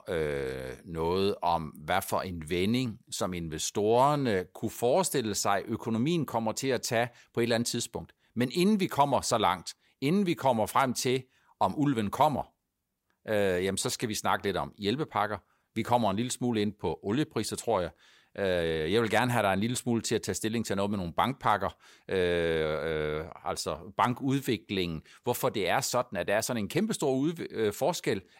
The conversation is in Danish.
øh, noget om, hvad for en vending, som investorerne kunne forestille sig, økonomien kommer til at tage på et eller andet tidspunkt. Men inden vi kommer så langt, inden vi kommer frem til, om ulven kommer, Uh, jamen så skal vi snakke lidt om hjælpepakker. Vi kommer en lille smule ind på oliepriser tror jeg. Jeg vil gerne have dig en lille smule til at tage stilling til noget med nogle bankpakker, øh, øh, altså bankudviklingen, hvorfor det er sådan, at der er sådan en kæmpe stor udvi- øh, forskel,